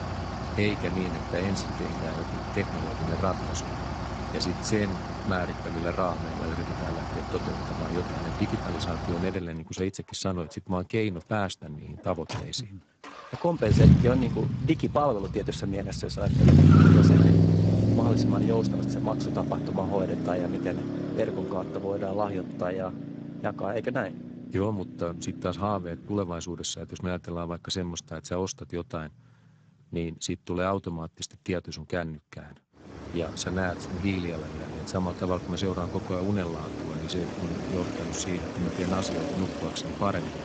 Eikä niin, että ensin tehdään joku teknologinen ratkaisu ja sitten sen määrittämillä raameilla yritetään lähteä toteuttamaan jotain. Ja digitalisaatio on edelleen, niin kuin sä itsekin sanoit, sitten vaan keino päästä niihin tavoitteisiin. Ja kompenseetkin on niin kuin digipalvelu mielessä, jos ajattelet, että miten se mahdollisimman joustavasti se maksutapahtuma hoidetaan ja miten verkon kautta voidaan lahjoittaa ja jakaa, eikä näin? Joo, mutta sitten taas haaveet tulevaisuudessa, että jos me ajatellaan vaikka semmoista, että sä ostat jotain, niin siitä tulee automaattisesti tieto sun kännykkään ja sä näet sun hiilijalanjäljen. Samalla tavalla, kun mä seuraan koko ajan unenlaatua, niin se on johtanut siihen, että mä teen asioita nukkuakseni paremmin,